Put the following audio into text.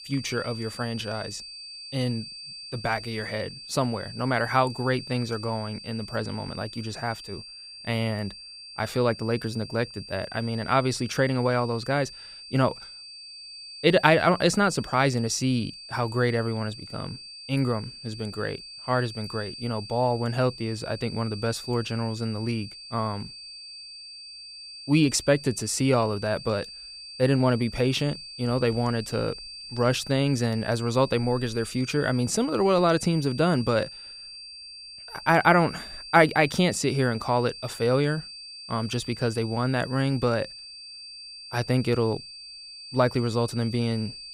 future of your franchise in the back of your head somewhere no matter how great things are going in the present moment like you just have to and i feel like the lakers neglected that i mean and obviously trading away all those guys you know it i, I don't, it's not surprising to see how great everyone has become ingram has been great hard has been great you know ball when healthy is i think one of the best floor generals in the league um, we expected to see all of that but they didn't want to be patient you know they wanted to rush things and as a result they mortgaged their future i mean similar to what a lot of teams have done but i, I don't I, I can't sit here and call it a failure um, just because they won that ring but i think it'll likely result in them being